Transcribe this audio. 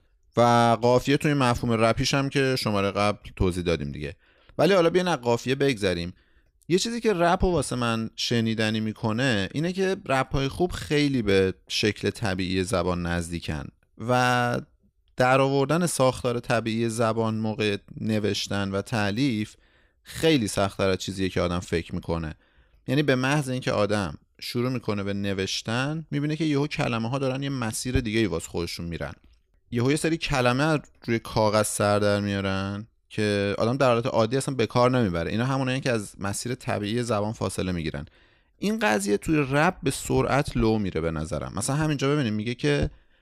و قافیه توی مفهوم رپیش هم که شماره قبل توضیح دادیم دیگه ولی حالا بیا نه قافیه بگذاریم یه چیزی که رپ و واسه من شنیدنی میکنه اینه که رپ خوب خیلی به شکل طبیعی زبان نزدیکن و در آوردن ساختار طبیعی زبان موقع نوشتن و تعلیف خیلی سخت از چیزیه که آدم فکر میکنه یعنی به محض اینکه آدم شروع میکنه به نوشتن میبینه که یهو کلمه ها دارن یه مسیر دیگه ای واسه خودشون میرن یهو یه, یه سری کلمه روی کاغذ سر در میارن که آدم در حالت عادی اصلا به کار نمیبره اینا همونه این که از مسیر طبیعی زبان فاصله میگیرن این قضیه توی رب به سرعت لو میره به نظرم مثلا همینجا ببینیم میگه